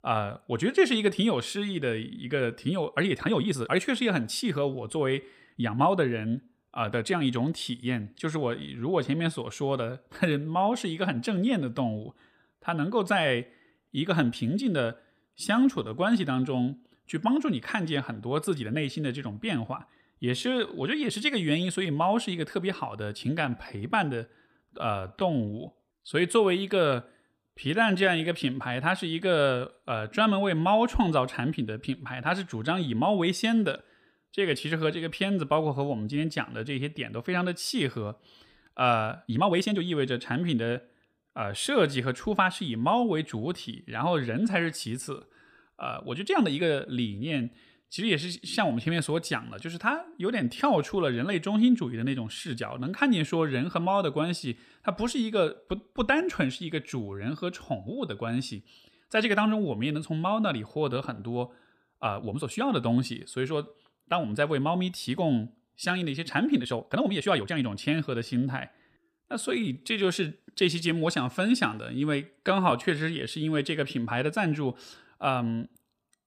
呃，我觉得这是一个挺有诗意的，一个挺有，而且也很有意思，而且确实也很契合我作为养猫的人啊的这样一种体验。就是我如果前面所说的，猫是一个很正念的动物，它能够在一个很平静的相处的关系当中，去帮助你看见很多自己的内心的这种变化。也是，我觉得也是这个原因，所以猫是一个特别好的情感陪伴的呃动物。所以作为一个皮蛋这样一个品牌，它是一个呃专门为猫创造产品的品牌，它是主张以猫为先的。这个其实和这个片子，包括和我们今天讲的这些点都非常的契合。呃，以猫为先就意味着产品的呃设计和出发是以猫为主体，然后人才是其次。呃，我觉得这样的一个理念。其实也是像我们前面所讲的，就是它有点跳出了人类中心主义的那种视角，能看见说人和猫的关系，它不是一个不不单纯是一个主人和宠物的关系，在这个当中，我们也能从猫那里获得很多啊、呃、我们所需要的东西。所以说，当我们在为猫咪提供相应的一些产品的时候，可能我们也需要有这样一种谦和的心态。那所以这就是这期节目我想分享的，因为刚好确实也是因为这个品牌的赞助，嗯。